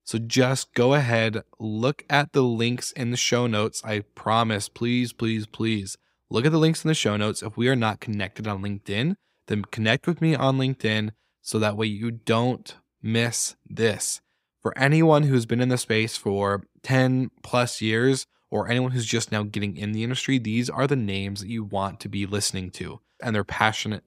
So just go ahead, look at the links in the show notes. I promise, please, please, please look at the links in the show notes. If we are not connected on LinkedIn, then connect with me on LinkedIn so that way you don't miss this. For anyone who's been in the space for 10 plus years or anyone who's just now getting in the industry, these are the names that you want to be listening to. And they're passionate